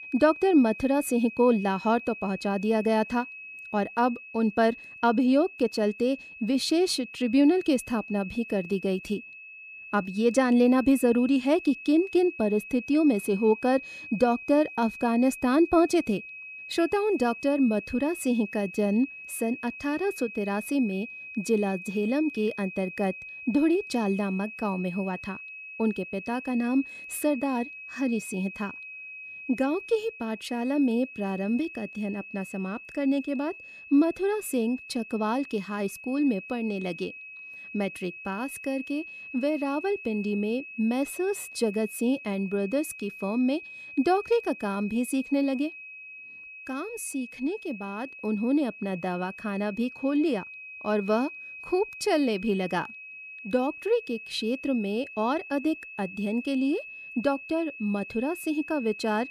doctor Mathura Singh को लाहौर तो पहुंचा दिया गया था और अब उन पर अभियोग के चलते विशेष ट्रिब्यूनल की स्थापना भी कर दी गई थी अब ये जान लेना भी ज़रूरी है कि किन किन परिस्थितियों में से होकर डॉक्टर अफ़गानिस्तान पहुंचे थे श्रोताओं डॉक्टर मथुरा सिंह का जन्म सन अट्ठारह में जिला झेलम के अंतर्गत धुड़ी चालामक गांव में हुआ था उनके पिता का नाम सरदार हरि सिंह था गांव की ही पाठशाला में प्रारंभिक अध्ययन अपना समाप्त करने के बाद मथुरा सिंह चकवाल के हाई स्कूल में पढ़ने लगे मैट्रिक पास करके वे रावलपिंडी में Messrs Jagat Singh and brothers की फॉर्म में डॉक्टरी का काम भी सीखने लगे काम सीखने के बाद उन्होंने अपना दवाखाना भी खोल लिया और वह खूब चलने भी लगा डॉक्टरी के क्षेत्र में और अधिक अध्ययन के लिए डॉक्टर मथुरा सिंह का विचार